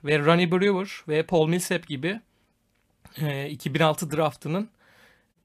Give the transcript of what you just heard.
Ve Ronnie Brewer ve Paul Millsap gibi e, 2006 draftının